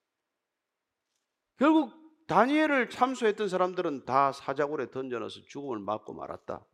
결국. 다니엘을 참수했던 사람들은 다 사자골에 던져놔서 죽음을 맞고 말았다.